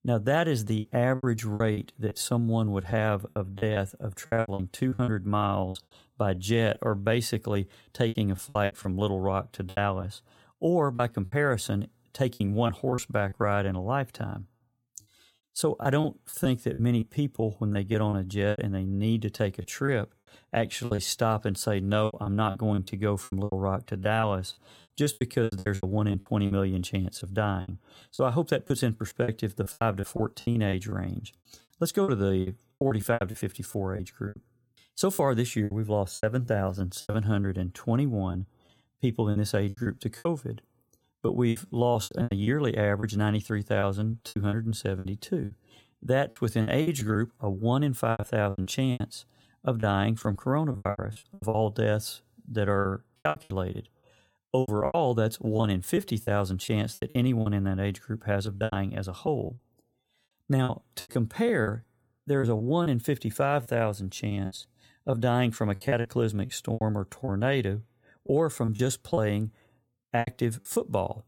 Now, that is the average rate that someone would have of death of traveling 200 miles by jet or basically taking a flight from Little Rock to Dallas, or by comparison, taking one horseback ride in a lifetime. So, I don't think that many people, when they get on a jet and they need to take a trip, Actually, stop and say, No, I'm not going to go from Little Rock to Dallas just because there's a one in 20 million chance of dying. So, I hope that puts in perspective the five to 14 age range. Let's go to the 45 to 54 age group. So far this year, we've lost 7,721 people in this age group to COVID, but we've lost in a yearly average 93,272. That's within age group a one in 5,000 chance. Of dying from coronavirus, of all deaths that are calculated. Overall, that's one in 50,000 chance that anyone in that age group has of dying as a whole. Now, to compare, there's a one in 55,000 chance of dying from a cataclysmic storm or tornado, or from just playing active football,